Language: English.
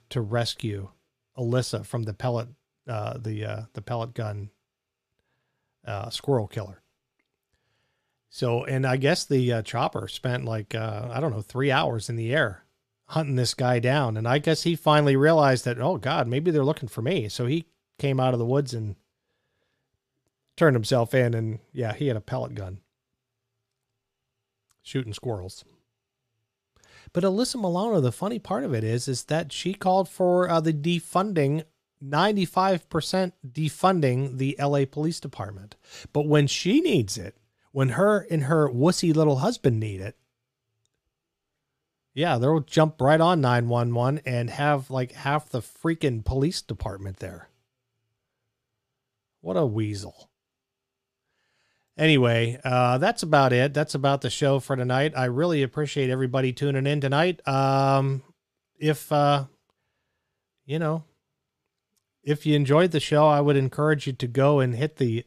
to rescue Alyssa from the pellet. Uh, the uh, the pellet gun uh, squirrel killer so and I guess the uh, chopper spent like uh, I don't know three hours in the air hunting this guy down and I guess he finally realized that oh god maybe they're looking for me so he came out of the woods and turned himself in and yeah he had a pellet gun shooting squirrels but alyssa Malona the funny part of it is is that she called for uh, the defunding 95% defunding the LA police department but when she needs it when her and her wussy little husband need it yeah they'll jump right on 911 and have like half the freaking police department there what a weasel anyway uh, that's about it that's about the show for tonight i really appreciate everybody tuning in tonight um if uh you know if you enjoyed the show, I would encourage you to go and hit the